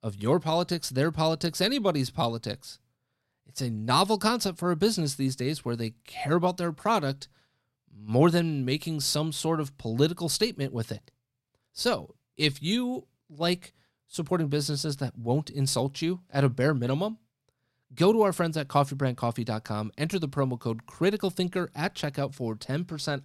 of your politics, their politics, anybody's politics, it's a novel concept for a business these days where they care about their product. More than making some sort of political statement with it, so if you like supporting businesses that won't insult you at a bare minimum, go to our friends at CoffeeBrandCoffee.com. Enter the promo code CriticalThinker at checkout for